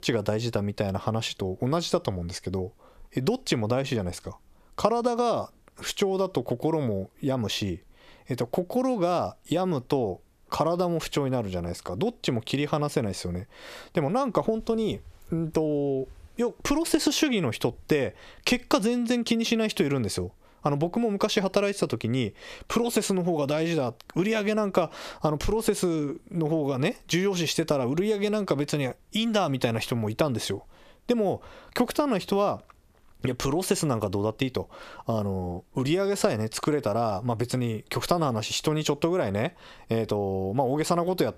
ちが大事だみたいな話と同じだと思うんですけどどっちも大事じゃないですか体が不調だと心も病むしえっと、心が病むと体も不調になるじゃないですかどっちも切り離せないですよねでもなんか本当にんとよプロセス主義の人って結果全然気にしない人いるんですよあの僕も昔働いてた時にプロセスの方が大事だ売り上げなんかあのプロセスの方がね重要視してたら売り上げなんか別にいいんだみたいな人もいたんですよでも極端な人はいやプロセスなんかどうだっていいとあの売上げさえね作れたら、まあ、別に極端な話人にちょっとぐらいね、えーとまあ、大げさなことや